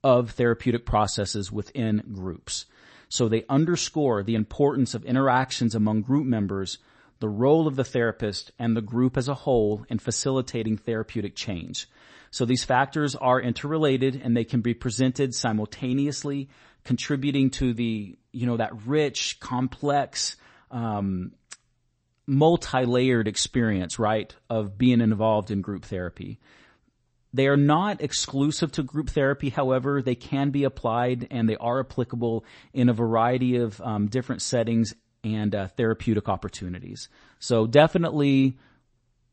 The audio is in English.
of therapeutic processes within groups so they underscore the importance of interactions among group members the role of the therapist and the group as a whole in facilitating therapeutic change so these factors are interrelated and they can be presented simultaneously contributing to the you know that rich complex um Multi layered experience, right, of being involved in group therapy. They are not exclusive to group therapy, however, they can be applied and they are applicable in a variety of um, different settings and uh, therapeutic opportunities. So, definitely,